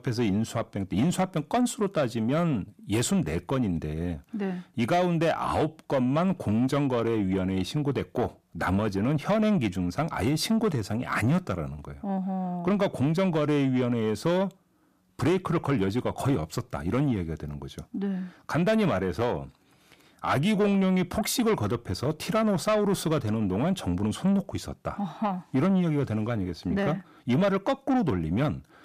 인수합병, 인수합병 건수로 따지면 64건인데, 네. 이 가운데 9건만 공정거래위원회에 신고됐고, 나머지는 현행기준상 아예 신고대상이 아니었다라는 거예요. 어허. 그러니까 공정거래위원회에서 브레이크를 걸 여지가 거의 없었다. 이런 이야기가 되는 거죠. 네. 간단히 말해서, 아기 공룡이 폭식을 거듭해서 티라노사우루스가 되는 동안 정부는 손 놓고 있었다. 이런 이야기가 되는 거 아니겠습니까? 네. 이 말을 거꾸로 돌리면